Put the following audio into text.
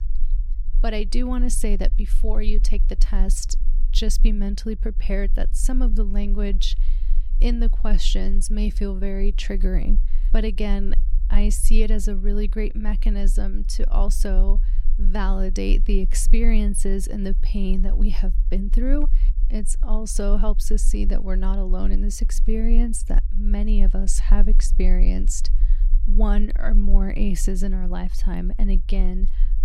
But I do want to say that before you take the test, just be mentally prepared that some of the language in the questions may feel very triggering. But again, I see it as a really great mechanism to also validate the experiences and the pain that we have been through. It also helps us see that we're not alone in this experience, that many of us have experienced one or more ACEs in our lifetime. And again,